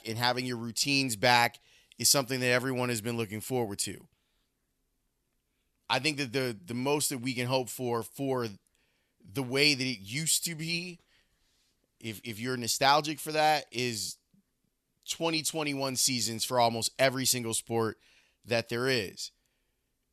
and having your routines back is something that everyone has been looking forward to. I think that the the most that we can hope for for the way that it used to be, if, if you're nostalgic for that is 2021 seasons for almost every single sport that there is.